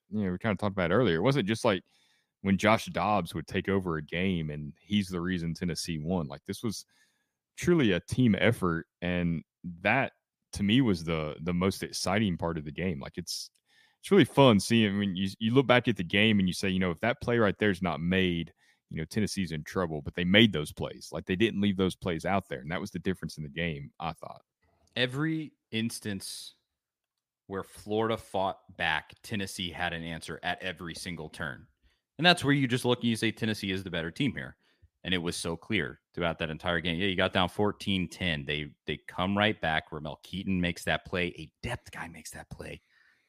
you know we kind of talked about it earlier. It wasn't just like when Josh Dobbs would take over a game and he's the reason Tennessee won. Like this was truly a team effort and that to me was the the most exciting part of the game like it's it's really fun seeing i mean you, you look back at the game and you say you know if that play right there's not made you know tennessee's in trouble but they made those plays like they didn't leave those plays out there and that was the difference in the game i thought every instance where florida fought back tennessee had an answer at every single turn and that's where you just look and you say tennessee is the better team here and it was so clear throughout that entire game. Yeah. You got down 14, 10. They, they come right back where Mel Keaton makes that play. A depth guy makes that play